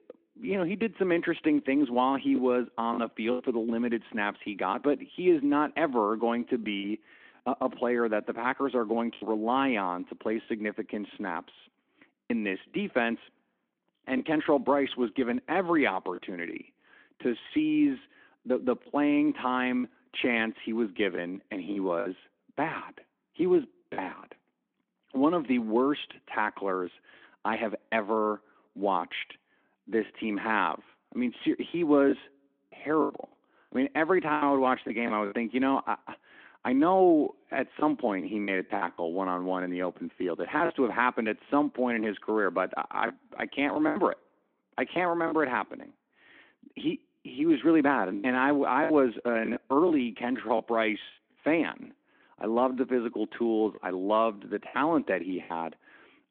know—he did some interesting things while he was on the field for the limited snaps he got. But he is not ever going to be a, a player that the Packers are going to rely on to play significant snaps. In this defense, and Kentrell Bryce was given every opportunity to seize the, the playing time chance he was given, and he was bad. He was bad. One of the worst tacklers I have ever watched this team have. I mean, he was terrible. I mean, every time I would watch the game, I would think, you know, I. I know at some point he made a tackle one-on-one in the open field. It has to have happened at some point in his career, but I, I can't remember it. I can't remember it happening. He, he was really bad, and, and I, I was an early Kendra Hall fan. I loved the physical tools. I loved the talent that he had,